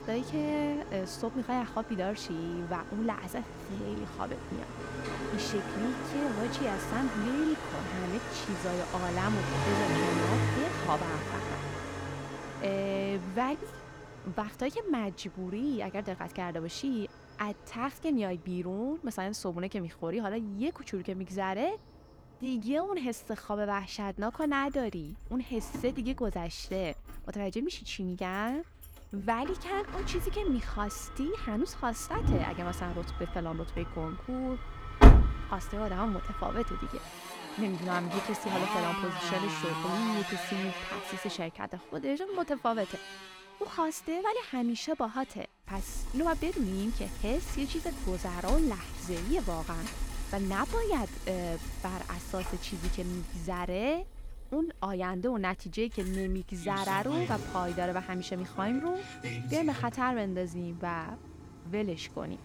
که صبح میخوای خواب بیدار شی و اون لحظه خیلی خوابت میاد این شکلی که حاجی اصلا ویل کن همه چیزای عالم و بذار کنار بخوابم فقط ولی وقتایی که مجبوری اگر دقت کرده باشی از تخت که نیای بیرون مثلا صبونه که میخوری حالا یه کوچولو که میگذره دیگه اون حس خواب وحشتناک رو نداری اون حسه دیگه گذشته متوجه میشی چی میگم ولی کن اون چیزی که میخواستی هنوز خواستته اگه مثلا رتبه فلان رتبه کنکور خواسته آدم متفاوته دیگه نمیدونم یه کسی حالا فلان پوزیشن شغلی یه کسی تاسیس شرکت خودش متفاوته او خواسته ولی همیشه باهاته پس اینو باید بدونیم که حس یه چیز گذرا و لحظه‌ایه واقعا و نباید بر اساس چیزی که میگذره اون آینده و نتیجه که نمیگذره رو و پایداره و همیشه می‌خوایم رو بیایم به خطر بندازیم و ولش کنیم